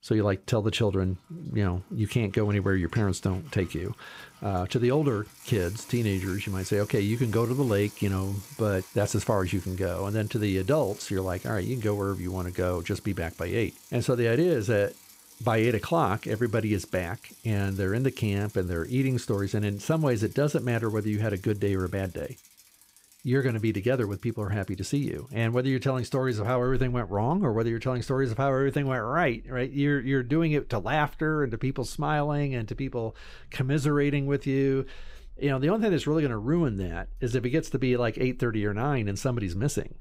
So you like tell the children, you know, you can't go anywhere, your parents don't take you. Uh, to the older kids, teenagers, you might say, okay, you can go to the lake, you know, but that's as far as you can go. And then to the adults, you're like, all right, you can go wherever you want to go, just be back by eight. And so the idea is that. By eight o'clock, everybody is back and they're in the camp and they're eating stories. And in some ways, it doesn't matter whether you had a good day or a bad day. You're going to be together with people who are happy to see you. And whether you're telling stories of how everything went wrong or whether you're telling stories of how everything went right, right? You're you're doing it to laughter and to people smiling and to people commiserating with you. You know the only thing that's really going to ruin that is if it gets to be like 8:30 or 9 and somebody's missing.